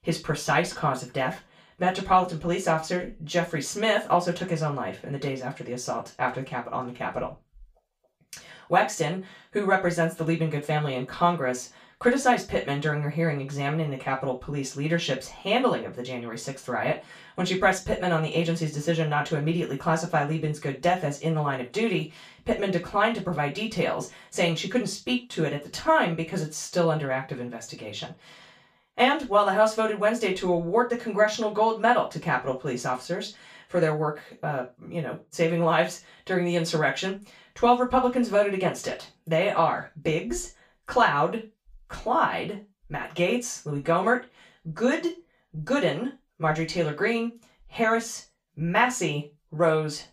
his precise cause of death, Metropolitan Police Officer Jeffrey Smith also took his own life in the days after the assault after the cap- on the Capitol. Wexton, who represents the Good family in Congress, criticized Pittman during her hearing examining the Capitol Police leadership's handling of the January 6th riot. When she pressed Pittman on the agency's decision not to immediately classify Liebengood's death as in the line of duty, Pittman declined to provide details, saying she couldn't speak to it at the time because it's still under active investigation. And while the House voted Wednesday to award the Congressional Gold Medal to Capitol Police officers for their work, uh, you know, saving lives during the insurrection, 12 Republicans voted against it. They are Biggs, Cloud, Clyde, Matt Gates, Louis Gomert, Good, Gooden, Marjorie Taylor Greene, Harris, Massey, Rose,